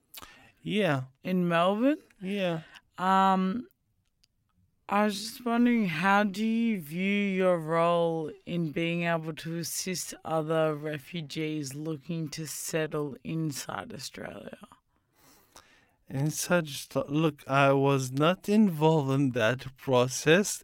yeah in Melbourne yeah um, I was just wondering how do you view your role in being able to assist other refugees looking to settle inside Australia Inside look I was not involved in that process